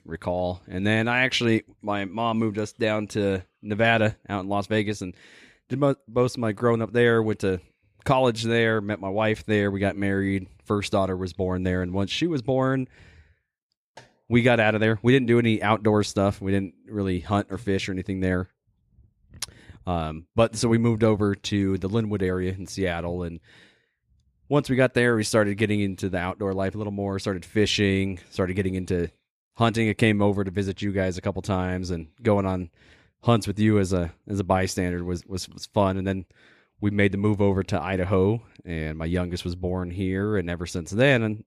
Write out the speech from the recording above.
recall. And then I actually, my mom moved us down to Nevada, out in Las Vegas, and did mo- most of my growing up there, went to college there, met my wife there. We got married. First daughter was born there. And once she was born... We got out of there. We didn't do any outdoor stuff. We didn't really hunt or fish or anything there. Um, but so we moved over to the Linwood area in Seattle, and once we got there, we started getting into the outdoor life a little more. Started fishing. Started getting into hunting. I came over to visit you guys a couple times, and going on hunts with you as a as a bystander was was was fun. And then we made the move over to Idaho, and my youngest was born here. And ever since then, and